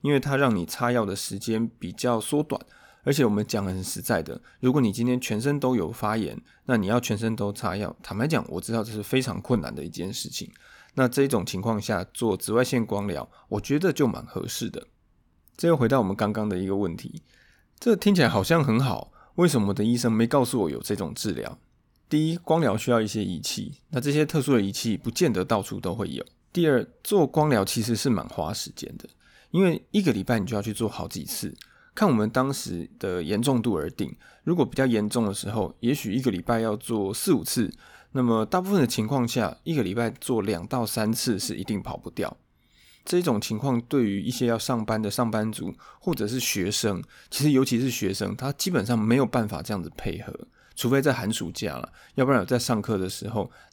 因为它让你擦药的时间比较缩短。而且我们讲很实在的，如果你今天全身都有发炎，那你要全身都擦药，坦白讲，我知道这是非常困难的一件事情。那这种情况下做紫外线光疗，我觉得就蛮合适的。这又回到我们刚刚的一个问题，这听起来好像很好，为什么我的医生没告诉我有这种治疗？第一，光疗需要一些仪器，那这些特殊的仪器不见得到处都会有。第二，做光疗其实是蛮花时间的，因为一个礼拜你就要去做好几次，看我们当时的严重度而定。如果比较严重的时候，也许一个礼拜要做四五次，那么大部分的情况下，一个礼拜做两到三次是一定跑不掉。这种情况对于一些要上班的上班族或者是学生，其实尤其是学生，他基本上没有办法这样子配合。除非在寒暑假了，要不然在上课的时候